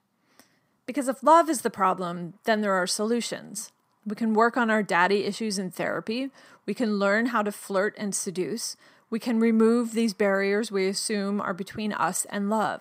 Because if love is the problem, then there are solutions. We can work on our daddy issues in therapy, we can learn how to flirt and seduce. We can remove these barriers we assume are between us and